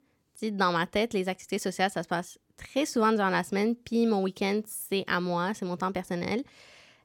Dans ma tête, les activités sociales, ça se passe très souvent durant la semaine. Puis mon week-end, c'est à moi. C'est mon temps personnel.